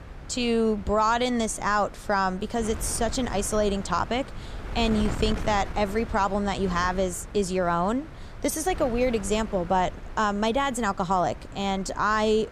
to broaden this out from, because it's such an isolating topic and you think that every problem that you have is, is your own. This is like a weird example, but um, my dad's an alcoholic and I